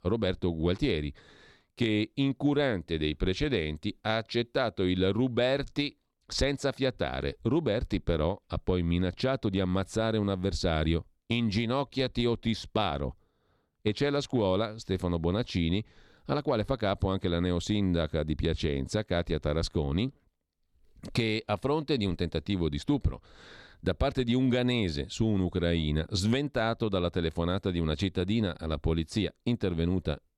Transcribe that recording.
Roberto Gualtieri, che, incurante dei precedenti, ha accettato il Ruberti. Senza fiatare, Ruberti però ha poi minacciato di ammazzare un avversario, inginocchiati o ti sparo. E c'è la scuola, Stefano Bonaccini, alla quale fa capo anche la neosindaca di Piacenza, Katia Tarasconi, che a fronte di un tentativo di stupro da parte di un ganese su un'Ucraina, sventato dalla telefonata di una cittadina alla polizia intervenuta